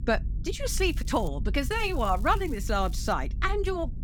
But did you sleep at all? Because there you are running this large site, and you're